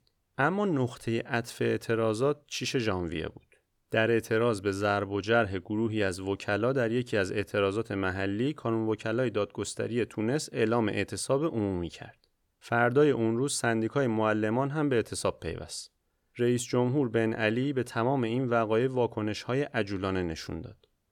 اما نقطه ی عطف اعتراضات چیش ژانویه بود؟ در اعتراض به ضرب و جرح گروهی از وکلا در یکی از اعتراضات محلی کانون وکلای دادگستری تونس اعلام اعتصاب عمومی کرد. فردای اون روز سندیکای معلمان هم به اعتصاب پیوست. رئیس جمهور بن علی به تمام این وقایع واکنش های عجولانه نشون داد.